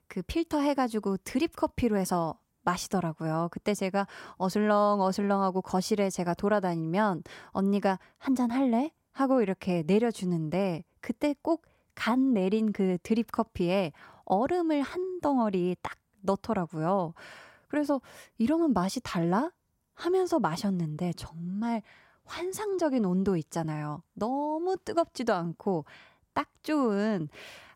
그 필터 해가지고 드립 커피로 해서 마시더라고요. 그때 제가 어슬렁 어슬렁 하고 거실에 제가 돌아다니면 언니가 한잔 할래? 하고 이렇게 내려주는데, 그때 꼭간 내린 그 드립커피에 얼음을 한 덩어리 딱 넣더라고요. 그래서 이러면 맛이 달라? 하면서 마셨는데, 정말 환상적인 온도 있잖아요. 너무 뜨겁지도 않고, 딱 좋은,